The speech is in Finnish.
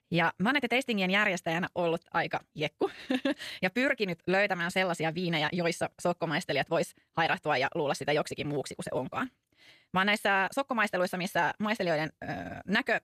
Ja mä oon näiden testingien järjestäjänä ollut aika jekku ja pyrkinyt löytämään sellaisia viinejä, joissa sokkomaistelijat vois hairahtua ja luulla sitä joksikin muuksi kuin se onkaan. Mä oon näissä sokkomaisteluissa, missä maistelijoiden äh, näkö